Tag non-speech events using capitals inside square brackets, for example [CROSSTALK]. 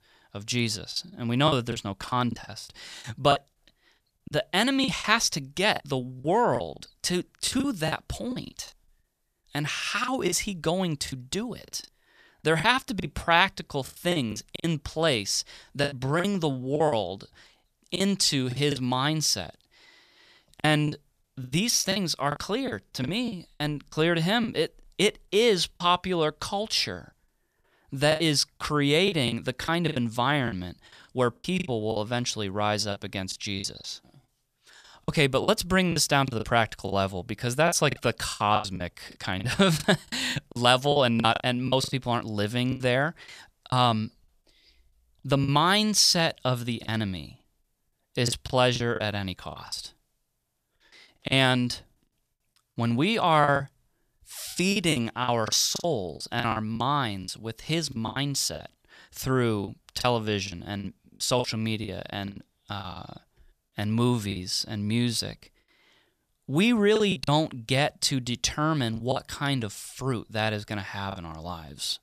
Of Jesus and we know that there's no contest but the enemy has to get the world to to that point and how is he going to do it there have to be practical things in place that bring the world into his mindset and these things are clear to me and clear to him it it is popular culture that is creating the kind of environment where people will eventually rise up against Jesus. Okay, but let's bring this down to the practical level because that's like the cosmic kind of [LAUGHS] level and not and most people aren't living there. Um, the mindset of the enemy is pleasure at any cost. And when we are, Feeding our souls and our minds with his mindset through television and social media and, uh, and movies and music, we really don't get to determine what kind of fruit that is going to have in our lives.